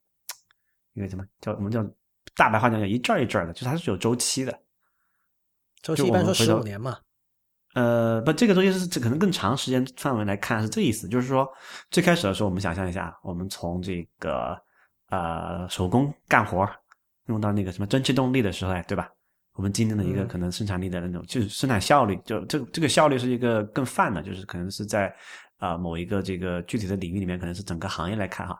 一个什么叫我们叫大白话讲叫一转一转的，就它是有周期的，周期,我们周期一般说十五年嘛。呃，不，这个东西是这可能更长时间范围来看是这意思，就是说最开始的时候，我们想象一下，我们从这个呃手工干活，用到那个什么蒸汽动力的时候，哎、对吧？我们经历了一个可能生产力的那种，就是生产效率，嗯、就这个、这个效率是一个更泛的，就是可能是在啊、呃、某一个这个具体的领域里面，可能是整个行业来看哈